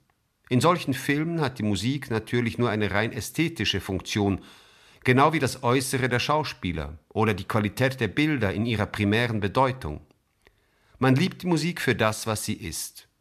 In solchen Filmen hat die Musik natürlich nur eine rein ästhetische Funktion, Genau wie das Äußere der Schauspieler oder die Qualität der Bilder in ihrer primären Bedeutung. Man liebt die Musik für das, was sie ist,